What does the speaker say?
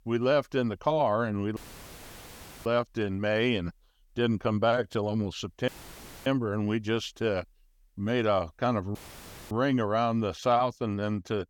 we left in the car and we left in May and didn't come back till almost September and we just uh, made a kind of ring around the south and then to,